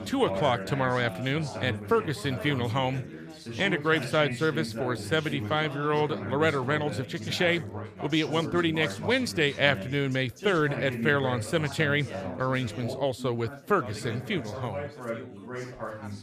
two o'clock tomorrow afternoon at ferguson funeral home and a graveside service for 75-year-old loretta reynolds of Chickasha will be at 1.30 next wednesday afternoon may 3rd at fairlawn cemetery our arrangements also with ferguson funeral home.